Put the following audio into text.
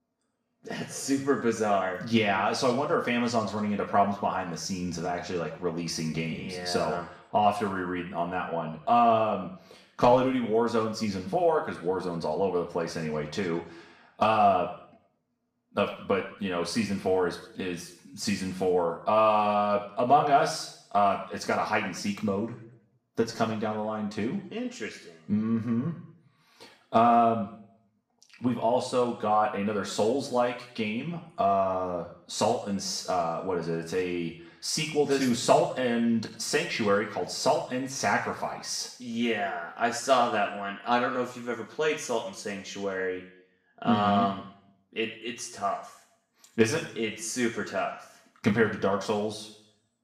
That's super bizarre. Yeah. So I wonder if Amazon's running into problems behind the scenes of actually like releasing games. Yeah. So I'll have to reread on that one. Um, Call of Duty Warzone season four, because Warzone's all over the place anyway, too. Uh, of, but you know, season four is, is season four. Uh, Among Us, uh, it's got a hide and seek mode that's coming down the line, too. Interesting. Mm hmm. Um, We've also got another Souls-like game, uh, Salt and uh, what is it? It's a sequel the to Salt and Sanctuary called Salt and Sacrifice. Yeah, I saw that one. I don't know if you've ever played Salt and Sanctuary. Mm-hmm. Um, it it's tough. Is it? It's super tough compared to Dark Souls.